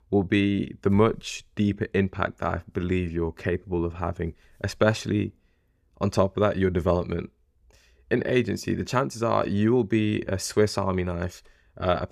Will be the much deeper impact that I believe you're capable of having. Especially on top of that, your development in agency. The chances are you will be a Swiss Army knife, uh, a